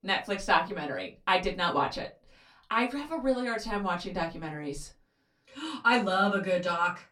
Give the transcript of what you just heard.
Netflix documentary, I did not watch it. I have a really hard time watching documentaries. I love a good doc.